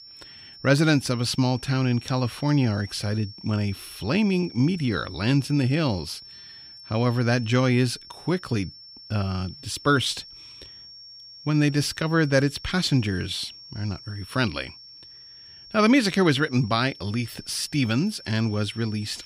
Residents of a small town in California are excited when a flaming meteor lands in the hills. However, that joy is quickly uh, dispersed when they discover that its passengers are not very friendly. Now, the music here was written by Leith Stevens and was released